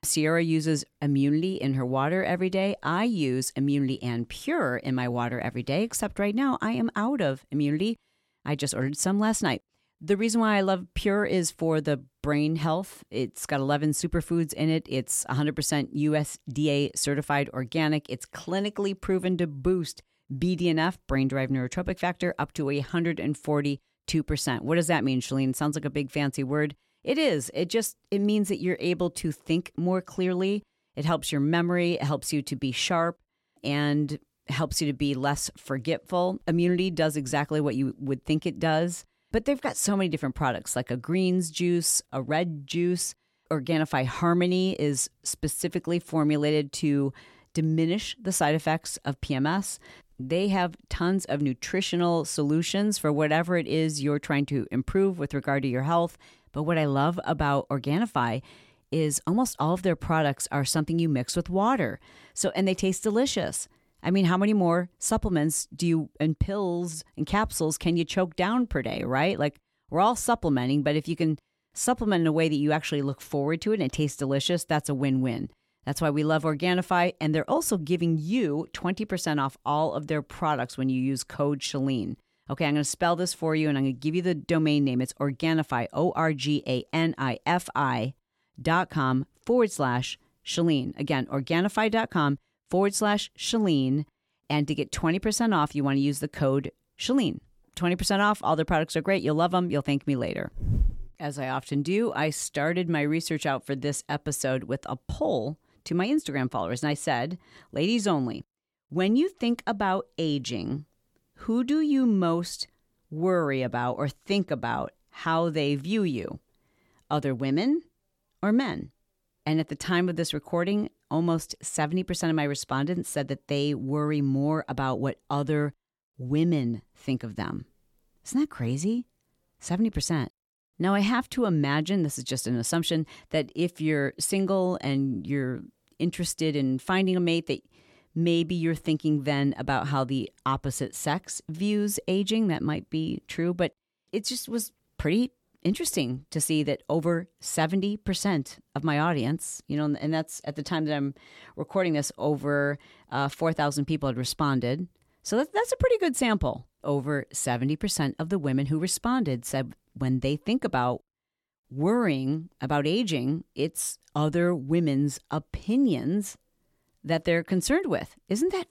Sierra uses immunity in her water every day. I use immunity and pure in my water every day, except right now I am out of immunity. I just ordered some last night. The reason why I love pure is for the brain health. It's got 11 superfoods in it. It's 100% USDA certified organic. It's clinically proven to boost BDNF, brain drive neurotropic factor, up to 142%. What does that mean, Shalene? Sounds like a big fancy word. It is it just it means that you're able to think more clearly, it helps your memory, it helps you to be sharp and helps you to be less forgetful. Immunity does exactly what you would think it does, but they've got so many different products like a greens juice, a red juice, Organify Harmony is specifically formulated to diminish the side effects of PMS. They have tons of nutritional solutions for whatever it is you're trying to improve with regard to your health. But what I love about Organifi is almost all of their products are something you mix with water. So, and they taste delicious. I mean, how many more supplements do you, and pills and capsules, can you choke down per day, right? Like, we're all supplementing, but if you can supplement in a way that you actually look forward to it and it tastes delicious, that's a win win. That's why we love Organifi. And they're also giving you 20% off all of their products when you use code Shalene. Okay, I'm gonna spell this for you and I'm gonna give you the domain name. It's Organifi O-R-G-A-N-I-F-I dot com forward slash shaleen. Again, Organifi.com forward slash Shaleen. And to get 20% off, you wanna use the code Shalen. 20% off, all their products are great. You'll love them. You'll thank me later. As I often do, I started my research out for this episode with a poll to my Instagram followers. And I said, ladies only, when you think about aging. Who do you most worry about or think about how they view you? Other women or men? And at the time of this recording, almost 70% of my respondents said that they worry more about what other women think of them. Isn't that crazy? 70%. Now, I have to imagine, this is just an assumption, that if you're single and you're interested in finding a mate that, Maybe you're thinking then about how the opposite sex views aging. That might be true, but it just was pretty interesting to see that over 70% of my audience, you know, and that's at the time that I'm recording this, over uh, 4,000 people had responded. So that's, that's a pretty good sample. Over 70% of the women who responded said when they think about worrying about aging, it's other women's opinions that they're concerned with. Isn't that